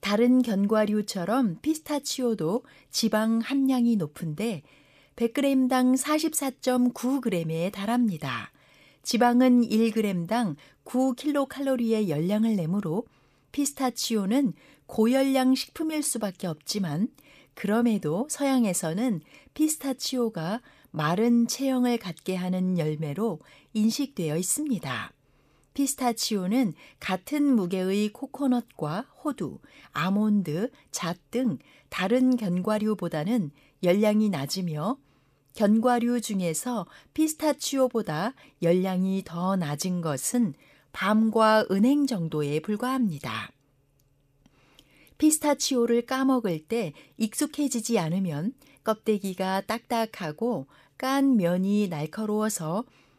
다른 견과류처럼 피스타치오도 지방 함량이 높은데 100g당 44.9g에 달합니다. 지방은 1g당 9kcal의 열량을 내므로 피스타치오는 고열량 식품일 수밖에 없지만 그럼에도 서양에서는 피스타치오가 마른 체형을 갖게 하는 열매로 인식되어 있습니다. 피스타치오는 같은 무게의 코코넛과 호두, 아몬드, 잣등 다른 견과류보다는 열량이 낮으며 견과류 중에서 피스타치오보다 열량이 더 낮은 것은 밤과 은행 정도에 불과합니다. 피스타치오를 까먹을 때 익숙해지지 않으면 껍데기가 딱딱하고 깐 면이 날카로워서